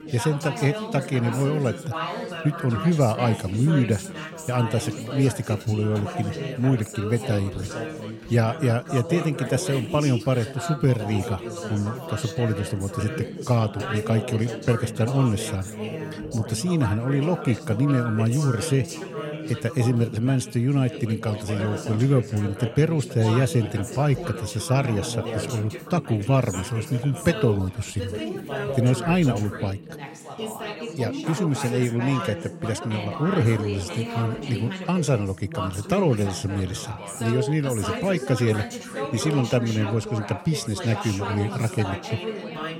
ja sen takia, niin voi olla, että nyt on hyvä aika myydä ja antaa se viestikapuuli joillekin muillekin vetäjille. Ja, ja, ja, tietenkin tässä on paljon parjattu superriika, kun tuossa puolitoista vuotta sitten kaatu, niin kaikki oli pelkästään onnessaan. Mutta siinähän oli logiikka nimenomaan juuri se, että esimerkiksi Manchester Unitedin kaltaisen joukkueen Liverpoolin niiden perustajajäsenten paikka tässä sarjassa olisi ollut takuvarma. Se olisi niin kuin petonoitu sinne. Että ne olisi aina ollut paikka. Ja kysymys ei ollut niinkään, että pitäisikö ne olla urheilullisesti, vaan niin ansaanologiikka taloudellisessa mielessä. Niin jos niillä oli se paikka siellä, niin silloin tämmöinen, voisi sanoa, että bisnesnäkymä oli rakennettu